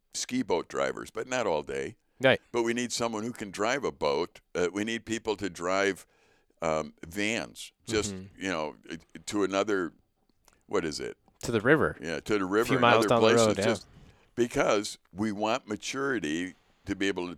ski boat drivers, but not all day. Right. But we need someone who can drive a boat. Uh, we need people to drive um, vans, just mm-hmm. you know, to another. What is it? To the river. Yeah, to the river. A few and miles other down places the road. Because we want maturity to be able to,